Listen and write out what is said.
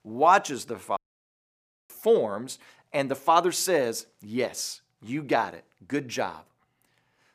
watches the Father, performs, and the Father says, Yes, you got it. Good job.